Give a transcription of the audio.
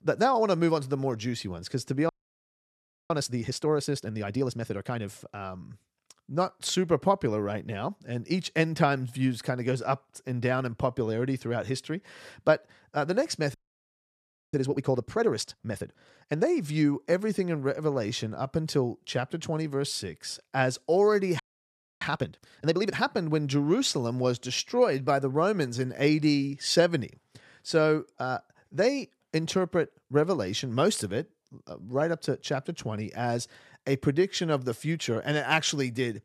but now I want to move on to the more juicy ones because, to be honest, the historicist and the idealist method are kind of. Um, not super popular right now, and each end times views kind of goes up and down in popularity throughout history. But uh, the next method is what we call the preterist method, and they view everything in Revelation up until chapter 20, verse 6, as already happened. And they believe it happened when Jerusalem was destroyed by the Romans in AD 70. So uh, they interpret Revelation, most of it, right up to chapter 20, as a prediction of the future, and it actually did